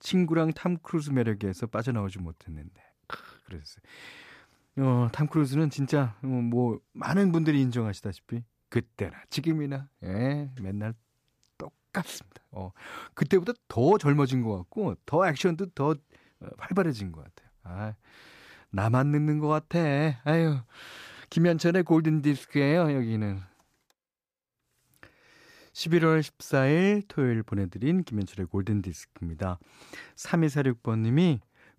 친구랑 탐크루즈 매력에서 빠져나오지 못했는데 그랬어요 어 탐크루즈는 진짜 뭐 많은 분들이 인정하시다시피 그때나 지금이나 예 맨날 같습니다. 어. 그때보다 더 젊어진 것 같고 더 액션도 더 활발해진 것 같아요. 아. 나만 늙는 것 같아. 아유. 김현철의 골든 디스크예요, 여기는. 11월 14일 토요일 보내드린 김현철의 골든 디스크입니다. 3246번 님이